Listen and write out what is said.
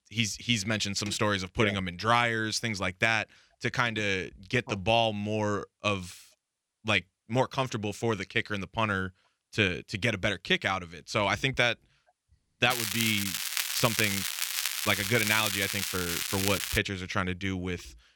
he's mentioned some stories of putting yeah. them in dryers things like that to kind of get the ball more of like more comfortable for the kicker and the punter to to get a better kick out of it. So I think that that would be something like a good analogy I think for for what pitchers are trying to do with